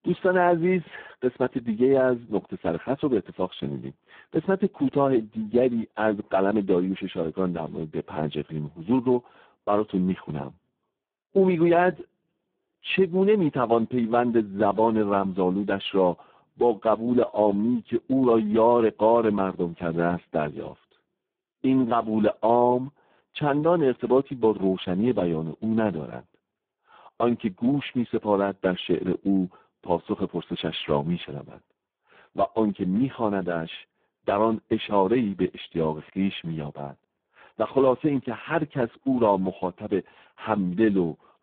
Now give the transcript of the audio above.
دوستان عزیز قسمت دیگه از نقطه سرخط رو به اتفاق شنیدیم قسمت کوتاه دیگری از قلم داریوش شایگان در مورد پنج اقلیم حضور رو براتون میخونم او میگوید چگونه میتوان پیوند زبان رمزالودش را با قبول عامی که او را یار قار مردم کرده است دریافت این قبول عام چندان ارتباطی با روشنی بیان او ندارد آنکه گوش می‌سپارد در شعر او پاسخ پرسشش را میشنود؟ و آنکه می‌خواندش در آن اشاره‌ای به اشتیاق خیش یابد؟ و خلاصه اینکه هر کس او را مخاطب همدل و